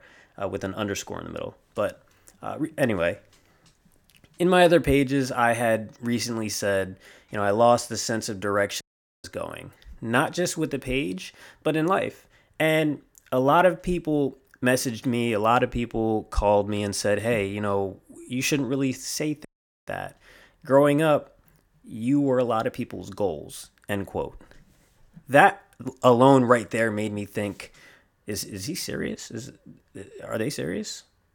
uh, with an underscore in the middle. But uh, re- anyway, in my other pages, I had recently said, you know, I lost the sense of direction was going, not just with the page, but in life. And a lot of people messaged me, a lot of people called me and said, hey, you know, you shouldn't really say things that. Growing up, you were a lot of people's goals. End quote. That alone right there made me think, is is he serious? Is are they serious?